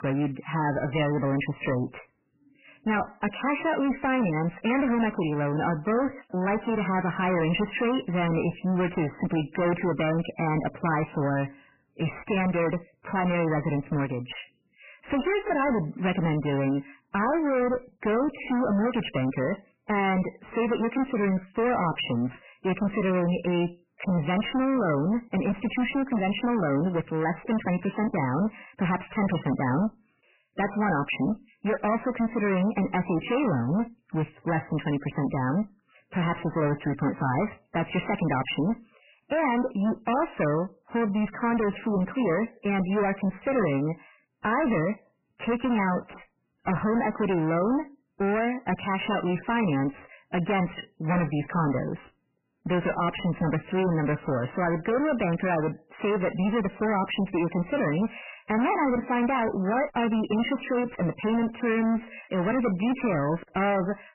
where you'd have a variable interest rate. Now, a cash out refinance and a home equity loan are both likely to have a higher interest rate than if you were to simply go to a bank and apply for a standard primary residence mortgage. So here's what I would recommend doing. I would go to a mortgage banker. And say that you're considering four options. You're considering a conventional loan, an institutional conventional loan with less than 20% down, perhaps 10% down. That's one option. You're also considering an FHA loan with less than 20% down, perhaps as low as 3.5. That's your second option. And you also hold these condos free and clear and you are considering either taking out a home equity loan or a cash out refinance against one of these condos. Those are options number three and number four. So I would go to a banker, I would say that these are the four options that you're considering. And then I would find out what are the interest rates and the payment terms? You know, what are the details of